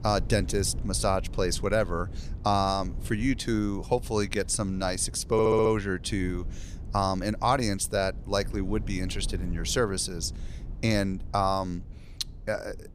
dentist massage place whatever um, for you to hopefully get some nice exposure to um, an audience that likely would be interested in your services and um,